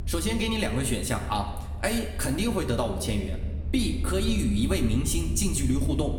首先给你两个选项啊，A 肯定会得到五千元。B 可以与一位明星近距离互动